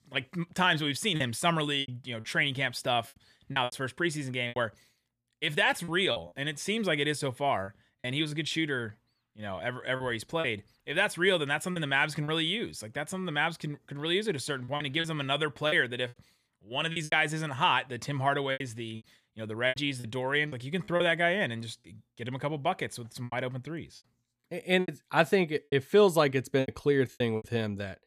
like times we've seen him summer league, you know, training camp stuff, now this first preseason game where if that's real, and it seems like it is so far, and he was a good shooter, you know, ever, everywhere he's played, if that's real, then that's something the mavs can really use. like that's something the mavs can, can really use at a certain point. it gives them another player that if one of these guys isn't hot, the tim hardaway's, the, you know, the reggie's, the dorians, like you can throw that guy in and just get him a couple buckets with some wide-open threes and it's, i think it feels like it's been a clear thing with him that